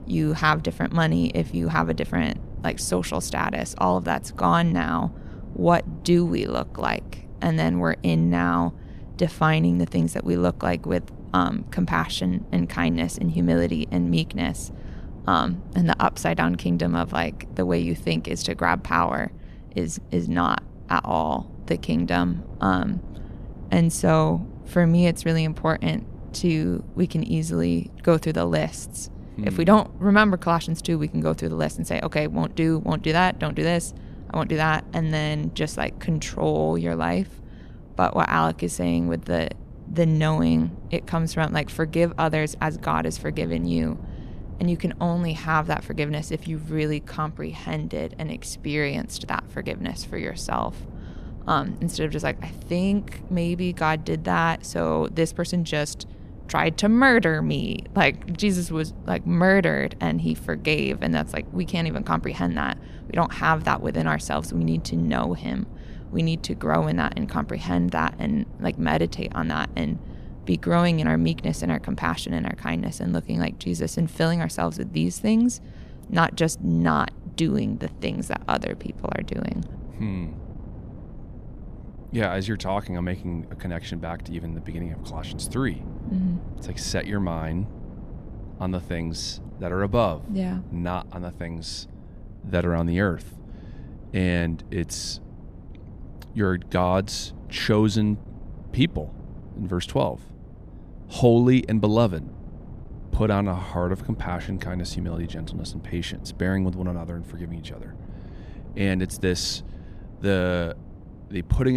you have different money if you have a different like social status all of that's gone now what do we look like and then we're in now defining the things that we look like with um, compassion and kindness and humility and meekness um, and the upside down kingdom of like the way you think is to grab power is is not at all the kingdom um, and so for me it's really important to we can easily go through the lists. Mm. If we don't remember Colossians two, we can go through the list and say, okay, won't do, won't do that, don't do this, I won't do that, and then just like control your life. But what Alec is saying with the the knowing, it comes from like forgive others as God has forgiven you. And you can only have that forgiveness if you've really comprehended and experienced that forgiveness for yourself. Um, instead of just like, I think maybe God did that. So this person just tried to murder me. Like Jesus was like murdered and he forgave. And that's like, we can't even comprehend that. We don't have that within ourselves. We need to know him. We need to grow in that and comprehend that and like meditate on that and be growing in our meekness and our compassion and our kindness and looking like Jesus and filling ourselves with these things, not just not doing the things that other people are doing. Hmm yeah as you're talking i'm making a connection back to even the beginning of colossians 3 mm-hmm. it's like set your mind on the things that are above yeah not on the things that are on the earth and it's your god's chosen people in verse 12 holy and beloved put on a heart of compassion kindness humility gentleness and patience bearing with one another and forgiving each other and it's this the the putting